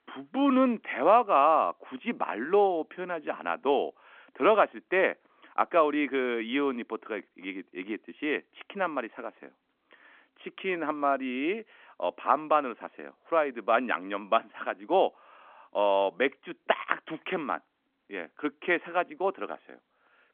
부부는 대화가 굳이 말로 표현하지 않아도 들어가실 때 아까 우리 그 이혼 리포트가 얘기했듯이 치킨 한 마리 사 가세요 치킨 한 마리 반반으로 사세요 후라이드 반 양념 반사 가지고 어 맥주 딱두 캔만 예 그렇게 사 가지고 들어가세요